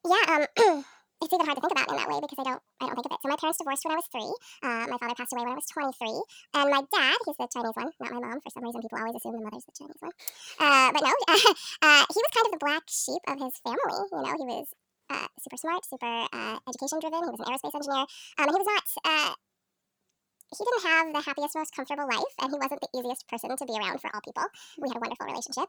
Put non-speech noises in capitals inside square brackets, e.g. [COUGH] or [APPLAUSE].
yeah um [CLEARS THROAT] it's even hard to think about in that way because i don't I don't think of it. So, my parents divorced when I was three. Uh, my father passed away when I was 23. And my dad, he's the Chinese one, not my mom. For some reason, people always assume the mother's the Chinese one. Uh, but no, uh, uh, he was kind of the black sheep of his family. You know, he was uh, super smart, super uh, education driven. He was an aerospace engineer. Um, and he was not. Uh, he didn't have the happiest most comfortable life and he wasn't the easiest person to be around for all people we had a wonderful relationship